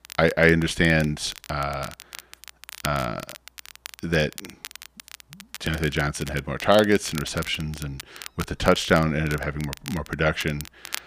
I, I understand uh, uh, that Jonathan Johnson had more targets and receptions and with the touchdown ended up having more, more production.